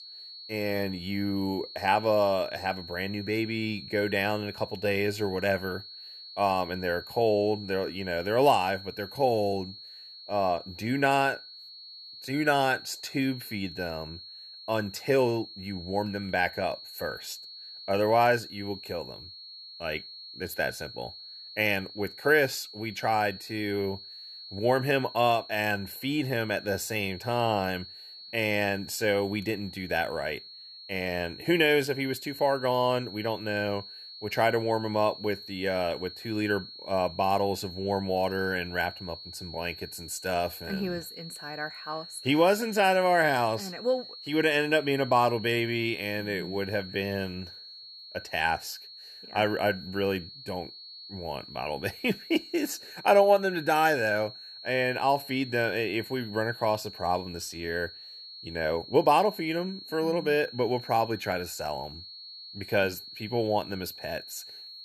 and you have a have a brand new baby go down in a couple days or whatever um and they're cold, they're you know, they're alive but they're cold, uh do not do not tube feed them until you warm them back up first. Otherwise, you will kill them. Like, it's that simple. And with Chris, we tried to warm him up and feed him at the same time. And so we didn't do that right. And who knows if he was too far gone. We don't know. We tried to warm him up with the uh, with two liter uh, bottles of warm water and wrapped him up in some blankets and stuff. And, and he was inside our house. He was inside of our house. And it, well, he would have ended up being a bottle baby, and it would have been a task. Yeah. I, I really don't want bottle babies. I don't want them to die though. And I'll feed them if we run across a problem this year. You know, we'll bottle feed them for a little bit, but we'll probably try to sell them. Because people want them as pets.